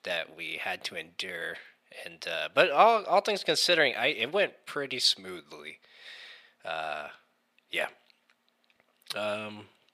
that we had to endure and uh but all all things considering, I it went pretty smoothly. Uh yeah. Um,